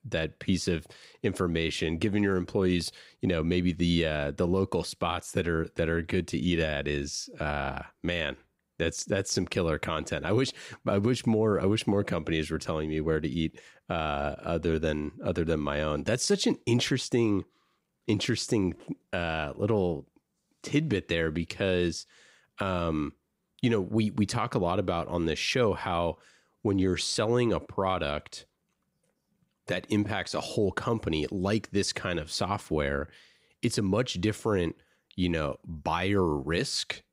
that piece of information giving your employees, you know, maybe the uh the local spots that are that are good to eat at is uh man that's that's some killer content. I wish I wish more I wish more companies were telling me where to eat uh, other than other than my own. That's such an interesting interesting uh, little tidbit there because um, you know we we talk a lot about on this show how when you're selling a product that impacts a whole company like this kind of software, it's a much different. You know, buyer risk